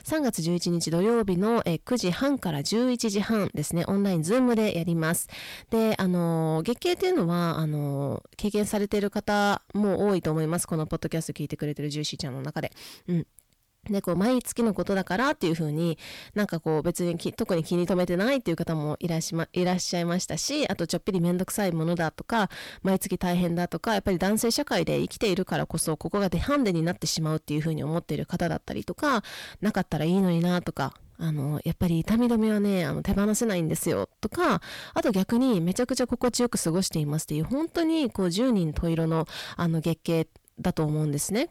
3月11日土曜日の、えー、9時半から11時半ですね、オンラインズームでやります。でであの月経っていうのはあの経験されてる方も多いと思いますこのポッドキャスト聞いてくれてるジューシーちゃんの中で,、うん、でこう毎月のことだからっていう風にに何かこう別にき特に気に留めてないっていう方もいら,し、ま、いらっしゃいましたしあとちょっぴり面倒くさいものだとか毎月大変だとかやっぱり男性社会で生きているからこそここがデハンデになってしまうっていう風に思っている方だったりとかなかったらいいのになとか。あの、やっぱり痛み止めはね、あの、手放せないんですよ。とか、あと逆にめちゃくちゃ心地よく過ごしていますっていう、本当にこう10人問色の、あの月経だと思うんですね